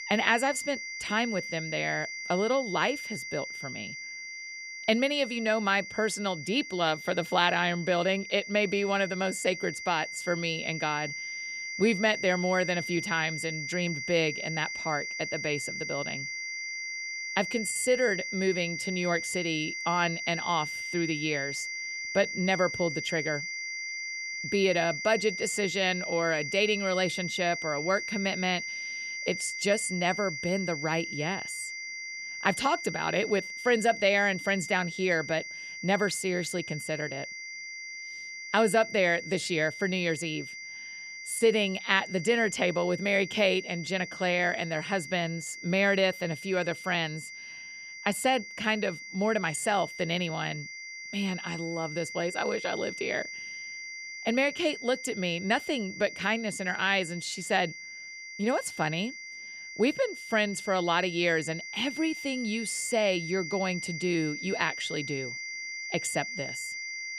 And as I've spent time with them there, a little life has built for me. And many of you know my personal deep love for the Flatiron Building. It may be one of the most sacred spots for me and God. We've met there more than a few times and dreamed big in that park at the base of the building. I've considered moving to New York City on and off through the years, but never pulled the trigger. Be it a budget decision or a dating relationship or a work commitment, it's just never been the right yes i've talked about it with friends up there and friends down here but never seriously considered it i was up there this year for new year's eve sitting at the dinner table with mary kate and jenna claire and their husbands meredith and a few other friends i said kind of more to myself than anyone man i love this place i wish i lived here and mary kate looked at me nothing but kindness in her eyes and she said you know what's funny We've been friends for a lot of years, and everything you say you're going to do, you actually do, except this.